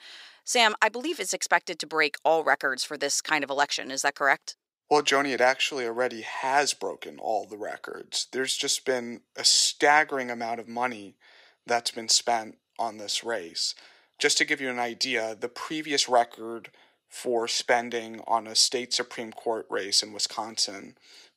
Sam, I believe it's expected to break all records for this kind of election, is that correct? Well, Joni, it actually already has broken all the records. There's just been a staggering amount of money that's been spent on this race. Just to give you an idea, the previous record for spending on a state Supreme Court race in Wisconsin